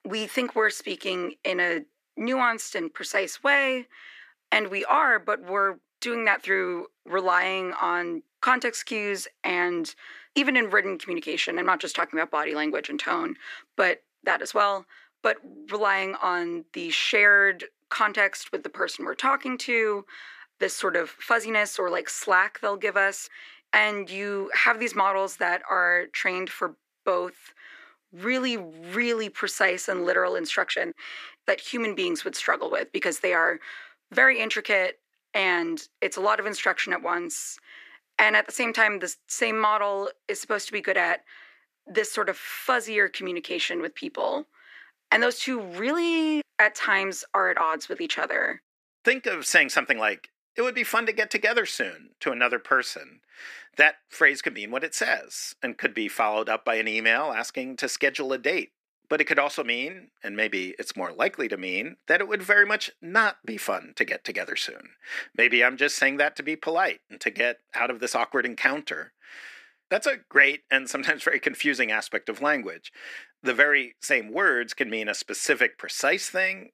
we think we're speaking in a nuanced and precise way, and we are, but we're doing that through relying on context cues and even in written communication, I'm not just talking about body language and tone, but that as well, but relying on the shared context with the person we're talking to, this sort of fuzziness or like slack they'll give us. And you have these models that are trained for both really, really precise and literal instruction that human beings would struggle with because they are very intricate and it's a lot of instruction at once. And at the same time, the same model is supposed to be good at this sort of fuzzier communication with people. And those two really, at times, are at odds with each other. Think of saying something like, it would be fun to get together soon to another person. That phrase could mean what it says and could be followed up by an email asking to schedule a date. But it could also mean, and maybe it's more likely to mean, that it would very much not be fun to get together soon. Maybe I'm just saying that to be polite and to get out of this awkward encounter. That's a great and sometimes very confusing aspect of language. The very same words can mean a specific, precise thing